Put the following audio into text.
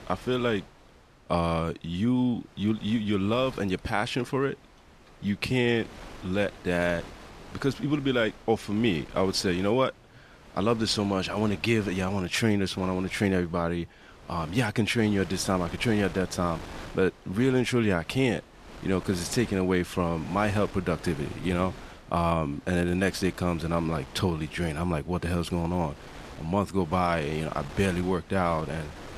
I feel like uh, you, you, you, your love and your passion for it, you can't let that, because people would be like, oh, for me, I would say, you know what? I love this so much. I want to give it. Yeah. I want to train this one. I want to train everybody. Um, yeah, I can train you at this time. I can train you at that time, but real and truly, I can't, you know, cause it's taken away from my health productivity, you know? Um, and then the next day comes and I'm like totally drained. I'm like, what the hell's going on? a month go by and you know i barely worked out and